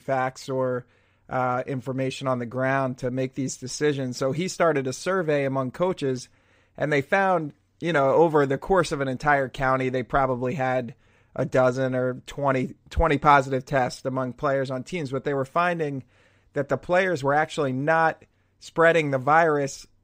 facts or uh, information on the ground to make these decisions. So he started a survey among coaches, and they found, you know, over the course of an entire county, they probably had a dozen or 20, 20 positive tests among players on teams. But they were finding that the players were actually not spreading the virus